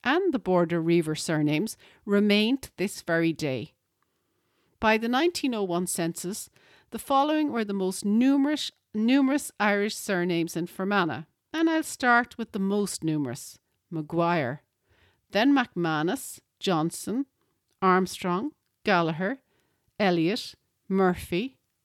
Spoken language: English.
and the Border Reaver surnames remained this very day. By the 1901 census, the following were the most numerous, numerous Irish surnames in Fermanagh and I'll start with the most numerous, Maguire. Then McManus, Johnson, Armstrong, Gallagher, Elliot, Murphy,